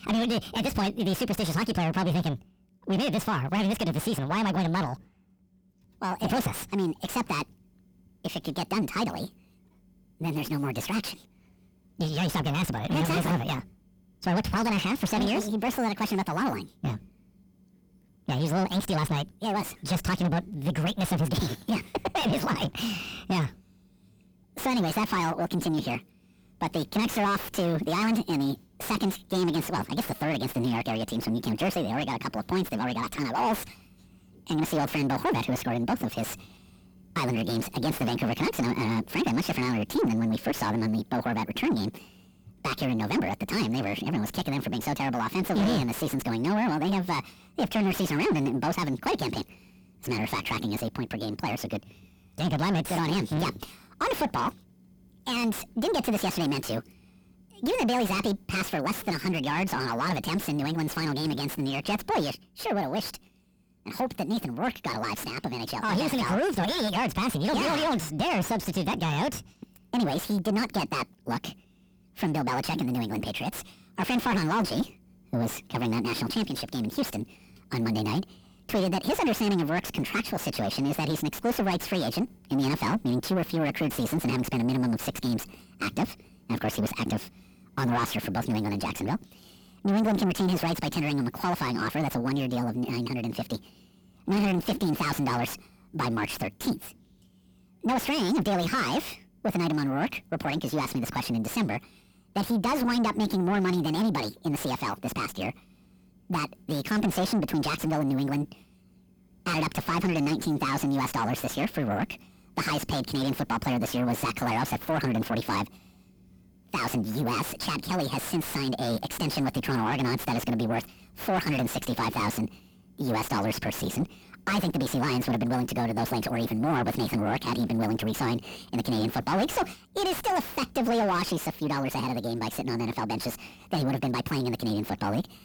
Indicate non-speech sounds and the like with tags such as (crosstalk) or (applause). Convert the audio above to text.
I mean, at this point, the superstitious hockey player probably thinking, we have made it this far. We're having this good of a season. Why am I going to muddle? Well, the it, process. I mean, except that. If it could get done tidily, then there's no more distraction. Yeah, you stop getting asked about it. Exactly. You know he does love it, yeah. Sorry, what, 12 and a half for seven I mean, years? He, he bristled at a question about the lotto line. Yeah. Yeah, he was a little angsty last night. Yeah, he was. Just talking about the greatness of his game. Yeah. (laughs) and his line. Yeah. So anyways, that file will continue here but the Canucks are off to the island in the second game against well i guess the third against the new york area teams when you count jersey they already got a couple of points they've already got a ton of goals and going to see old friend bo horvat who has scored in both of his islander games against the vancouver canucks and uh, frankly a much different islander team than when we first saw them on the bo horvat return game back here in November at the time they were everyone was kicking them for being so terrible offensively mm-hmm. and the season's going nowhere well they have uh, they have turned their season around and, and both having quite a campaign as a matter of fact tracking as a point per game player so good gang yeah, good line mates Good on him mm-hmm. yeah on the football and didn't get to this yesterday meant to given that Bailey Zappi Passed for less than a 100 yards on a lot of attempts in New England's final game against the New York Jets. Boy, you sh- sure would have wished and hoped that Nathan Rourke got a live snap of NHL. Oh, of he NFL. was in a groove, though. 88 yards passing. You don't, yeah. you, don't, you don't dare substitute that guy out. Anyways, he did not get that look from Bill Belichick and the New England Patriots. Our friend Farhan Lalji, who was covering that national championship game in houston on monday night tweeted that his understanding of rourke's contractual situation is that he's an exclusive rights free agent in the nfl meaning two or fewer accrued seasons and having spent a minimum of six games active and of course he was active on the roster for both new england and jacksonville new england can retain his rights by tendering him a qualifying offer that's a one year deal of 950 Nine hundred and fifteen thousand dollars by March thirteenth. Noah Strang of Daily Hive with an item on Rourke reporting, because you asked me this question in December, that he does wind up making more money than anybody in the CFL this past year. That the compensation between Jacksonville and New England added up to five hundred and nineteen thousand US dollars this year for Rourke. The highest-paid Canadian football player this year was Zach Caleros at four hundred and forty-five thousand U.S. Chad Kelly has since signed a extension with the Toronto Argonauts that is going to be worth four hundred and sixty-five thousand U.S. dollars per season. I think the BC Lions would have been willing to go to those lengths or even more with Nathan Rourke had he been willing to resign in the Canadian football league. So it is still effectively a wash he's a few dollars ahead of the game by sitting on nfl benches than he would have been by playing in the canadian football league